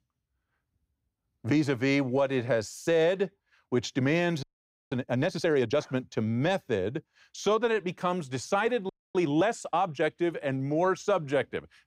vis a vis what it has said, which demands an, a necessary adjustment to method so that it becomes decidedly less objective and more subjective.